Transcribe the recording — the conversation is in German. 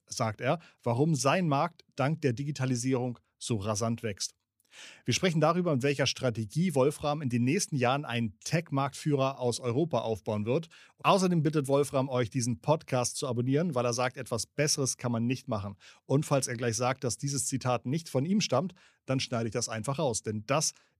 sagt er, warum sein Markt dank der Digitalisierung so rasant wächst. Wir sprechen darüber, mit welcher Strategie Wolfram in den nächsten Jahren einen Tech-Marktführer aus Europa aufbauen wird. Außerdem bittet Wolfram euch, diesen Podcast zu abonnieren, weil er sagt, etwas Besseres kann man nicht machen. Und falls er gleich sagt, dass dieses Zitat nicht von ihm stammt, dann schneide ich das einfach aus. Denn das